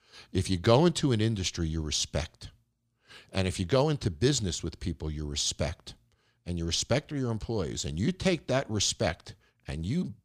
if you go into an industry, you respect. And if you go into business with people, you respect. And you respect for your employees, and you take that respect and you